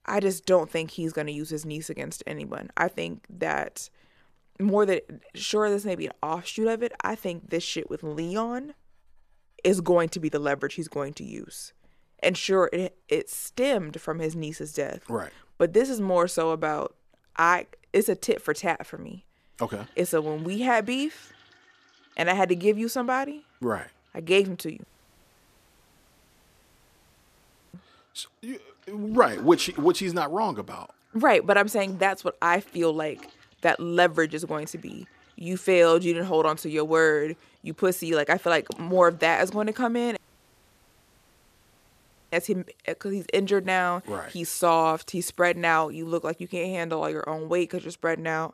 I just don't think he's going to use his niece against anyone. I think that more than, sure, this may be an offshoot of it. I think this shit with Leon is going to be the leverage he's going to use. And sure, it, it stemmed from his niece's death. Right, but this is more so about I. It's a tit for tat for me. Okay, it's a when we had beef, and I had to give you somebody. Right, I gave him to you. So you. Right, which he, which he's not wrong about. Right, but I'm saying that's what I feel like that leverage is going to be. You failed. You didn't hold on to your word. You pussy. Like I feel like more of that is going to come in as because he's injured now. Right. he's soft. He's spreading out. You look like you can't handle all your own weight because you're spreading out.